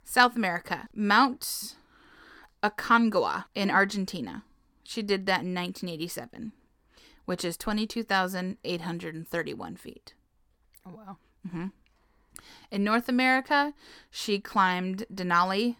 south america mount aconcagua in argentina she did that in 1987 which is 22,831 feet. Oh, wow. Mm-hmm. In North America, she climbed Denali,